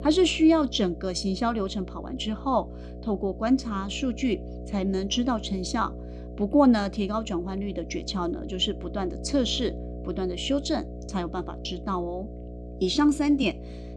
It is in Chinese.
是需要整个行销流程跑完之后，透过观察数据才能知道成效。不过呢，提高转换率的诀窍呢，就是不断的测试，不断的修正，才有办法知道哦。以上三点。